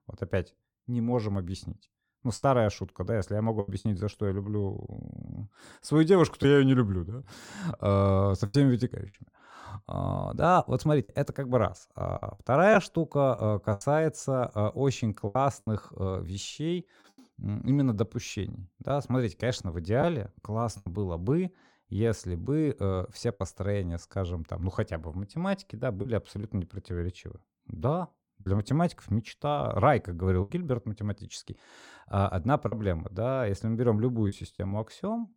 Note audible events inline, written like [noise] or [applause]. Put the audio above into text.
вот опять, не можем объяснить. Ну, старая шутка, да, если я могу объяснить, за что я люблю свою девушку, то я ее не люблю, да, [laughs] со всеми вытекающими. Да, вот смотрите, это как бы раз. Вторая штука касается очень классных вещей, именно допущений. Да, смотрите, конечно, в идеале классно было бы, если бы все построения, скажем там, ну хотя бы в математике, да, были абсолютно непротиворечивы. Да, для математиков мечта, рай, как говорил Гильберт математический, одна проблема. Да? Если мы берем любую систему аксиом,